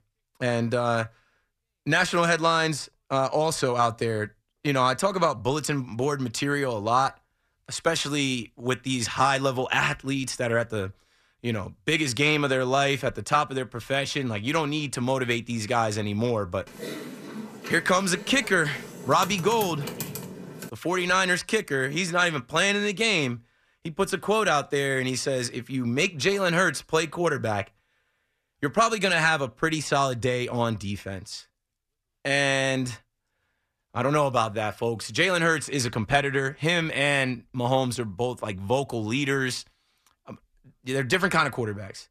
And uh national headlines uh also out there, you know, I talk about bulletin board material a lot, especially with these high-level athletes that are at the you know biggest game of their life at the top of their profession like you don't need to motivate these guys anymore but here comes a kicker Robbie Gold the 49ers kicker he's not even playing in the game he puts a quote out there and he says if you make Jalen Hurts play quarterback you're probably going to have a pretty solid day on defense and i don't know about that folks Jalen Hurts is a competitor him and Mahomes are both like vocal leaders they're different kind of quarterbacks.